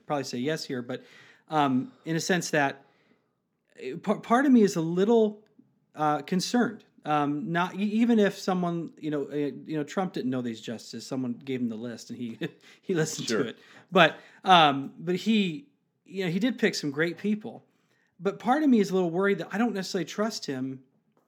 probably say yes here but um, in a sense that part of me is a little uh, concerned um, not even if someone you know, you know, Trump didn't know these justices, someone gave him the list and he he listened sure. to it. But, um, but he, you know, he did pick some great people. But part of me is a little worried that I don't necessarily trust him